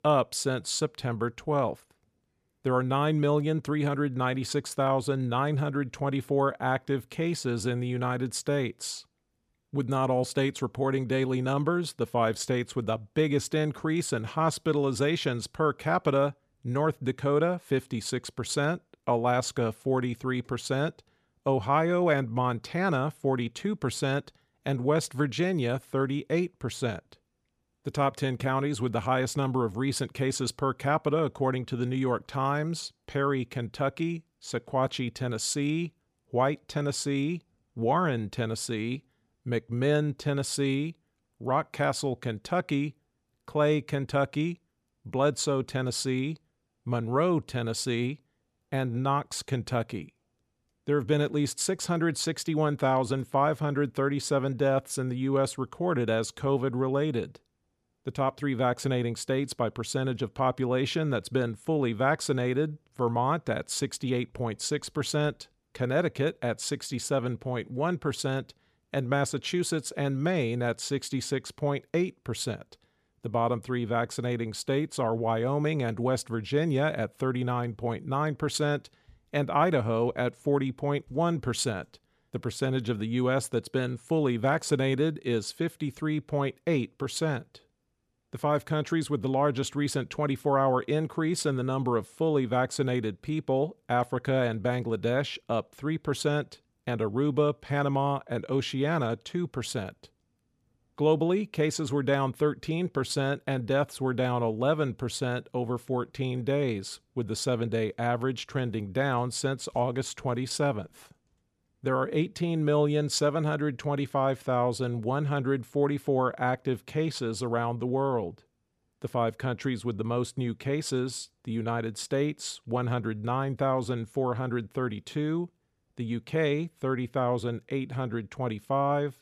up since September 12th. There are 9,396,924 active cases in the United States. With not all states reporting daily numbers, the five states with the biggest increase in hospitalizations per capita North Dakota 56%, Alaska 43%, Ohio and Montana 42% and West Virginia 38%. The top 10 counties with the highest number of recent cases per capita according to the New York Times, Perry, Kentucky, Sequatchie, Tennessee, White, Tennessee, Warren, Tennessee, McMinn, Tennessee, Rockcastle, Kentucky, Clay, Kentucky, Bledsoe, Tennessee, Monroe, Tennessee, and Knox, Kentucky. There have been at least 661,537 deaths in the US recorded as COVID related. The top 3 vaccinating states by percentage of population that's been fully vaccinated, Vermont at 68.6%, Connecticut at 67.1%, and Massachusetts and Maine at 66.8%. The bottom 3 vaccinating states are Wyoming and West Virginia at 39.9% and Idaho at 40.1%. The percentage of the U.S. that's been fully vaccinated is 53.8%. The five countries with the largest recent 24 hour increase in the number of fully vaccinated people, Africa and Bangladesh, up 3%, and Aruba, Panama, and Oceania, 2%. Globally, cases were down 13% and deaths were down 11% over 14 days, with the seven day average trending down since August 27th. There are 18,725,144 active cases around the world. The five countries with the most new cases the United States, 109,432, the UK, 30,825,